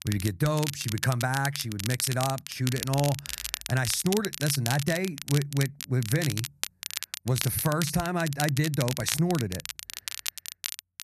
We would get dope. She would come back. She would mix it up, shoot it, and all. And I snorted. Listen, that day with with with Vinny was the first time I I did dope. I snorted it.